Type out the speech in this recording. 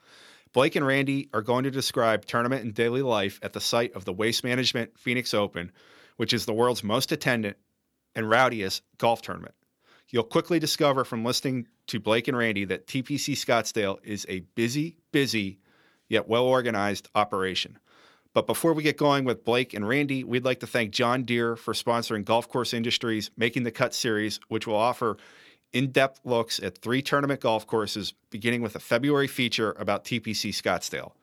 Blake and Randy are going to describe tournament and daily life at the site of the Waste Management Phoenix Open, which is the world's most attendant and rowdiest golf tournament. You'll quickly discover from listening to Blake and Randy that TPC Scottsdale is a busy, busy, yet well organized operation. But before we get going with Blake and Randy, we'd like to thank John Deere for sponsoring Golf Course Industries Making the Cut series, which will offer in depth looks at three tournament golf courses beginning with a February feature about TPC Scottsdale.